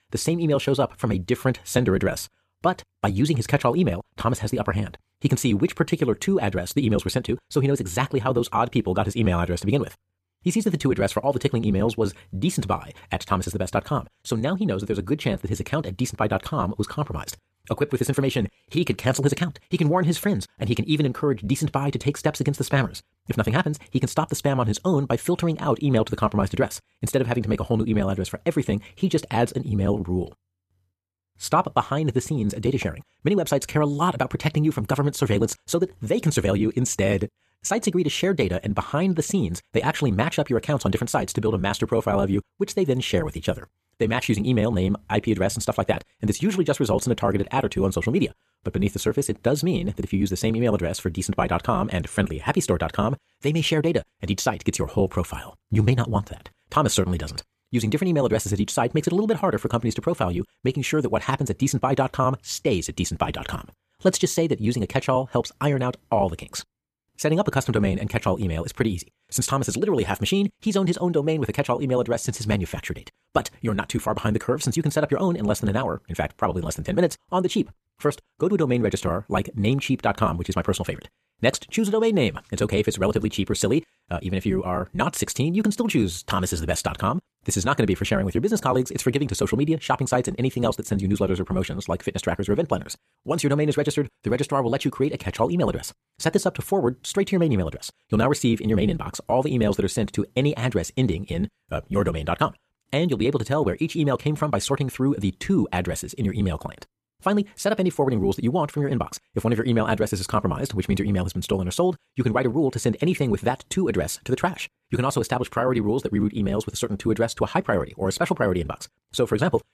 the same email shows up from a different sender address but by using his catch-all email thomas has the upper hand he can see which particular to address the emails were sent to so he knows exactly how those odd people got his email address to begin with he sees that the to address for all the tickling emails was decentby at thomasisthebest.com so now he knows that there's a good chance that his account at DecentBuy.com was compromised. Equipped with this information, he could cancel his account, he can warn his friends, and he can even encourage DecentBuy to take steps against the spammers. If nothing happens, he can stop the spam on his own by filtering out email to the compromised address. Instead of having to make a whole new email address for everything, he just adds an email rule. Stop behind the scenes data sharing. Many websites care a lot about protecting you from government surveillance so that they can surveil you instead. Sites agree to share data, and behind the scenes, they actually match up your accounts on different sites to build a master profile of you, which they then share with each other. They match using email, name, IP address, and stuff like that. And this usually just results in a targeted ad or two on social media. But beneath the surface, it does mean that if you use the same email address for decentbuy.com and friendlyhappystore.com, they may share data, and each site gets your whole profile. You may not want that. Thomas certainly doesn't. Using different email addresses at each site makes it a little bit harder for companies to profile you, making sure that what happens at decentbuy.com stays at decentbuy.com. Let's just say that using a catch-all helps iron out all the kinks. Setting up a custom domain and catch all email is pretty easy. Since Thomas is literally half machine, he's owned his own domain with a catch all email address since his manufacture date. But you're not too far behind the curve since you can set up your own in less than an hour, in fact, probably in less than 10 minutes, on the cheap. First, go to a domain registrar like namecheap.com, which is my personal favorite. Next, choose a domain name. It's okay if it's relatively cheap or silly. Uh, even if you are not 16 you can still choose thomasisthebest.com this is not going to be for sharing with your business colleagues it's for giving to social media shopping sites and anything else that sends you newsletters or promotions like fitness trackers or event planners once your domain is registered the registrar will let you create a catch-all email address set this up to forward straight to your main email address you'll now receive in your main inbox all the emails that are sent to any address ending in uh, yourdomain.com and you'll be able to tell where each email came from by sorting through the two addresses in your email client. Finally, set up any forwarding rules that you want from your inbox. If one of your email addresses is compromised, which means your email has been stolen or sold, you can write a rule to send anything with that two address to the trash. You can also establish priority rules that reroute emails with a certain two address to a high priority or a special priority inbox. So, for example,